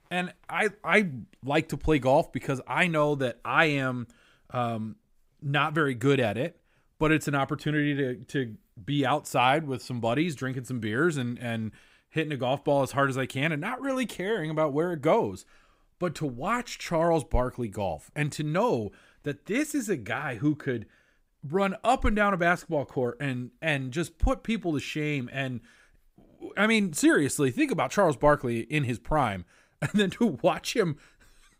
and i i like to play golf because i know that i am um not very good at it but it's an opportunity to to be outside with some buddies drinking some beers and and hitting a golf ball as hard as i can and not really caring about where it goes but to watch charles barkley golf and to know that this is a guy who could run up and down a basketball court and and just put people to shame and i mean seriously think about charles barkley in his prime and then to watch him